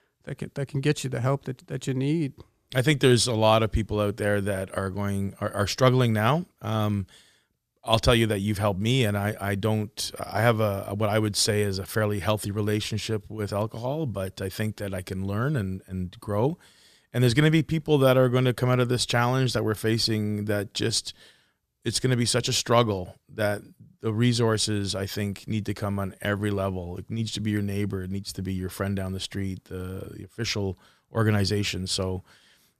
that can get you the help that, that you need. I think there's a lot of people out there that are going are, are struggling now. Um, I'll tell you that you've helped me and I, I don't I have a what I would say is a fairly healthy relationship with alcohol, but I think that I can learn and and grow. And there's going to be people that are going to come out of this challenge that we're facing that just it's going to be such a struggle that the resources i think need to come on every level it needs to be your neighbor it needs to be your friend down the street the, the official organization so